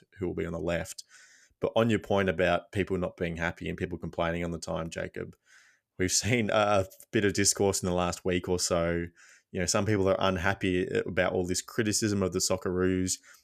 who will be on the left, but on your point about people not being happy and people complaining on the time, Jacob, we've seen a bit of discourse in the last week or so, you know, some people are unhappy about all this criticism of the Socceroos.